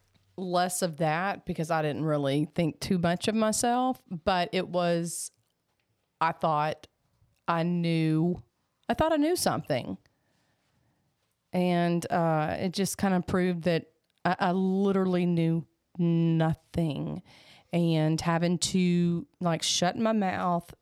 less of that because i didn't really think too much of myself but it was i thought i knew i thought i knew something and uh, it just kind of proved that I, I literally knew nothing and having to like shut my mouth